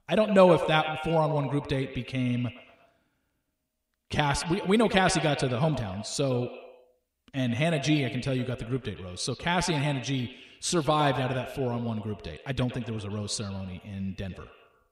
I don't know if that 4 on 1 group date became Cass We we know Cassie got to the hometowns, so and Hannah G., I can tell you, got the group date rose. So Cassie and Hannah G survived out of that four on one group date. I don't think there was a rose ceremony in Denver